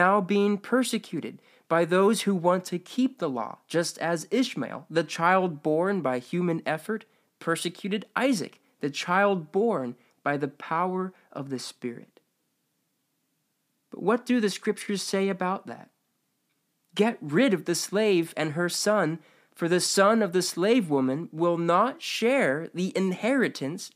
being persecuted. By those who want to keep the law, just as Ishmael, the child born by human effort, persecuted Isaac, the child born by the power of the Spirit. But what do the scriptures say about that? Get rid of the slave and her son, for the son of the slave woman will not share the inheritance